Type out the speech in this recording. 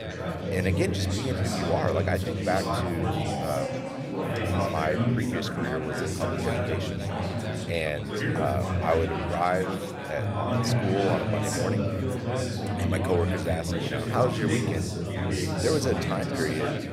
and again just being who you are like i think back to um my previous career was in public education and uh, i would arrive at, at school on a monday morning and my coworkers ask you know how's your weekend there was a time period